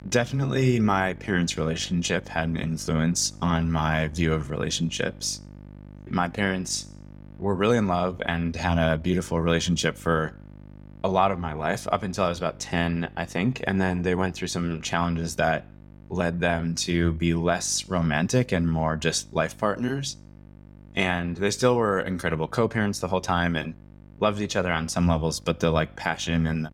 Definitely, my parents' relationship had an influence on my view of relationships. My parents were really in love and had a beautiful relationship for a lot of my life up until I was about 10, I think. And then they went through some challenges that led them to be less romantic and more just life partners. And they still were incredible co-parents the whole time and loved each other on some levels. But the like passion and the